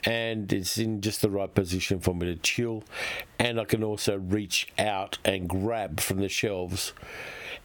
and it's in just the right position for me to chill and I can also reach out and grab from the shelves